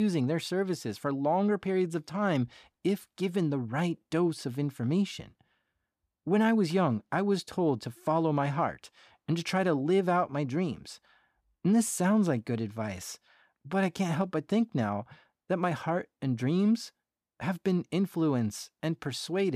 their services for longer periods of time if given the right dose of information. When I was young, I was told to follow my heart and to try to live out my dreams. And this sounds like good advice, but I can't help but think now that my heart and dreams have been influenced and